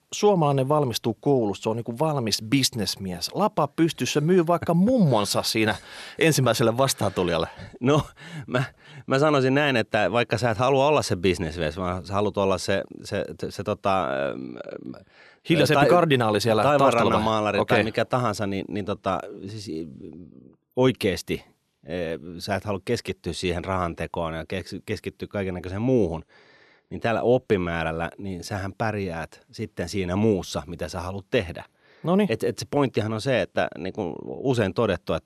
suomalainen valmistuu koulusta, se on niinku valmis bisnesmies. Lapa pystyssä myy vaikka mummonsa siinä ensimmäiselle vastaantulijalle. No, mä, mä, sanoisin näin, että vaikka sä et halua olla se bisnesmies, vaan sä haluat olla se... se, se, se, se tota, ähm, Hiljaisempi tai, kardinaali siellä. Tai maalari okay. tai mikä tahansa, niin, niin tota, siis, oikeasti, sä et halua keskittyä siihen rahantekoon ja keskittyä kaiken muuhun, niin tällä oppimäärällä, niin sähän pärjäät sitten siinä muussa, mitä sä haluat tehdä. Et, et se pointtihan on se, että niin usein todettu,